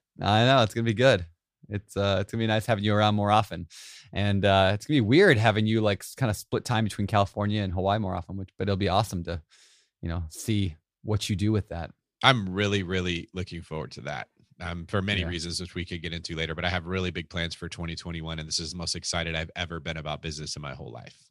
I know it's gonna be good. It's uh it's gonna be nice having you around more often, and uh, it's gonna be weird having you like kind of split time between California and Hawaii more often. But it'll be awesome to, you know, see what you do with that. I'm really, really looking forward to that. Um, for many yeah. reasons which we could get into later. But I have really big plans for 2021, and this is the most excited I've ever been about business in my whole life.